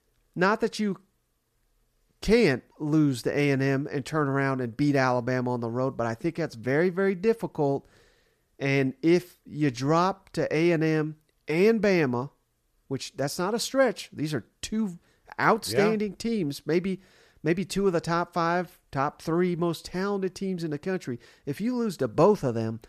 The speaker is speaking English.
Not that you can't lose to A&M and turn around and beat Alabama on the road, but I think that's very, very difficult. And if you drop to A&M and Bama, which that's not a stretch. These are two outstanding yeah. teams, Maybe, maybe two of the top five, top three most talented teams in the country. If you lose to both of them